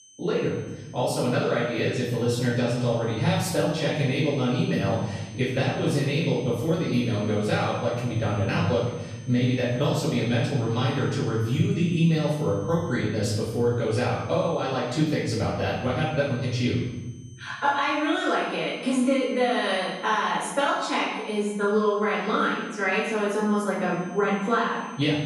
Later. Also, another idea is if the listener doesn't already have spell check enabled on email, if that was enabled before the email goes out, like can be done in Outlook, maybe that could also be a mental reminder to review the email for appropriateness before it goes out. Oh, I like two things about that. Well, how did that one hit you? I really like it because the, the uh, spell check is the little red lines, right? So it's almost like a red flag. Yeah.